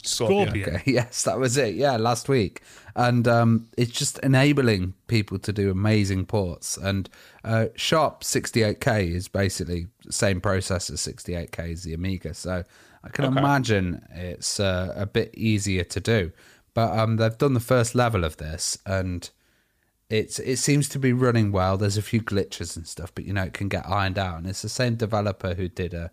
Okay. Yes, that was it. Yeah, last week. And um it's just enabling people to do amazing ports. And uh Sharp sixty eight K is basically the same process as sixty eight K is the Amiga. So I can okay. imagine it's uh, a bit easier to do. But um they've done the first level of this and it's it seems to be running well. There's a few glitches and stuff, but you know it can get ironed out. And it's the same developer who did a,